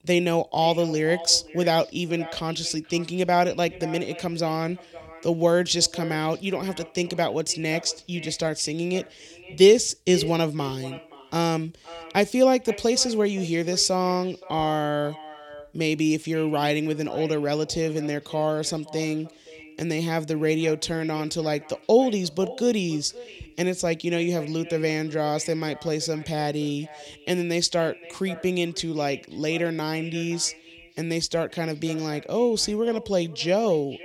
they know all the lyrics without even consciously thinking about it like the minute it comes on the words just come out you don't have to think about what's next you just start singing it this is one of mine um, i feel like the places where you hear this song are maybe if you're riding with an older relative in their car or something and they have the radio turned on to like the oldies but goodies and it's like you know you have Luther Vandross they might play some patty and then they start creeping into like later 90s and they start kind of being like oh see we're going to play Joe